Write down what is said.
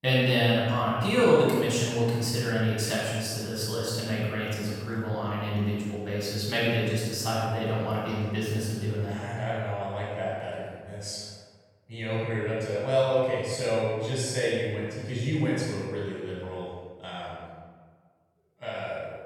and then upon appeal the commission will consider any exceptions to this list and may grant its approval on an individual basis maybe they just decided they don't want to be in the business of doing that God, I don't know I like that better than this. He opened it up to well, okay. So just say you went because you went to a really liberal um, uh,